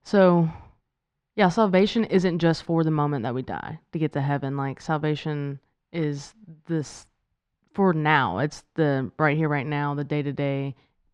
so yeah salvation isn't just for the moment that we die to get to heaven like salvation is this for now it's the right here right now, the day to day